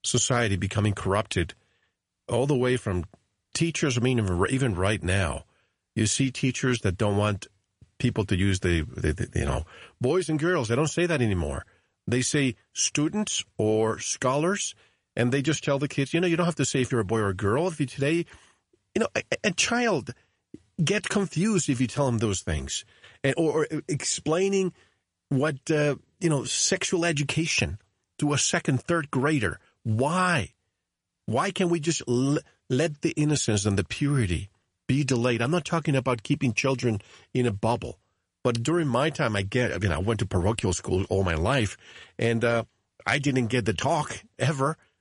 society becoming corrupted, all the way from teachers, I mean, even right now, you see teachers that don't want people to use the, the, the, you know, boys and girls, they don't say that anymore. They say students or scholars, and they just tell the kids, you know, you don't have to say if you're a boy or a girl. If you today, you know, a, a child, get confused if you tell them those things. And, or, or explaining what, uh, you know, sexual education to a second, third grader, why why can we just l- let the innocence and the purity be delayed i'm not talking about keeping children in a bubble but during my time i get i mean i went to parochial school all my life and uh i didn't get the talk ever